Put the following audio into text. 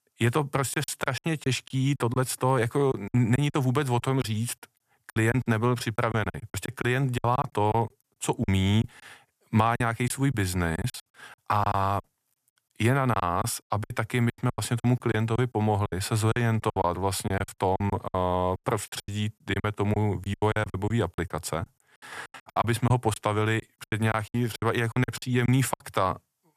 je to prostě strašně těžký, tohle, jako není to vůbec o tom říct, klient nebyl připravený. Prostě klient dělá to, co umí, má nějaký svůj business a je na nás, aby taky my jsme vlastně tomu klientovi pomohli se zorientovat vlastně v tom prv prostředí, dejme tomu vývoje webové aplikace a aby jsme ho postavili před nějaký třeba i jako nepříjemný fakta,